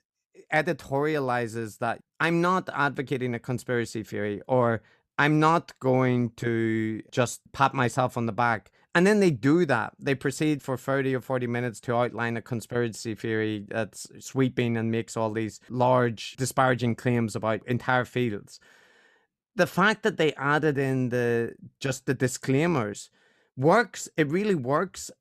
editorializes that i'm not advocating a conspiracy theory or i'm not going to just pat myself on the back and then they do that they proceed for 30 or 40 minutes to outline a conspiracy theory that's sweeping and makes all these large disparaging claims about entire fields the fact that they added in the just the disclaimers works it really works